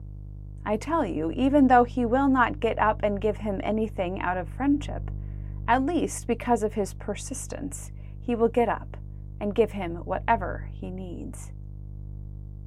I tell you, even though he will not get up and give him anything out of friendship, at least because of his persistence, he will get up and give him whatever he needs.